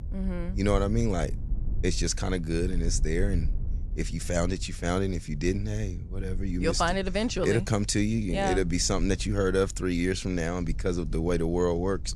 You know what I mean? Like, it's just kind of good and it's there. And if you found it, you found it. And if you didn't, hey, whatever. You You'll find it. it eventually. It'll come to you. Yeah. It'll be something that you heard of three years from now. And because of the way the world works,